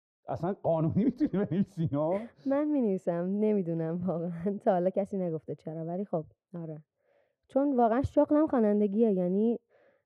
اصلا قانونی میتونی بنویسی نه من می نمیدونم واقعا تا حالا کسی نگفته چرا ولی خب آره چون واقعا شغلم خوانندگیه یعنی